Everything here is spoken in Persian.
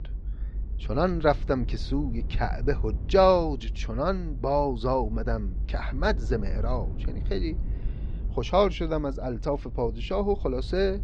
چنان رفتم که سوی کعبه حجاج چنان باز آمدم که احمد ز معراج یعنی خیلی خوشحال شدم از الطاف پادشاه و خلاصه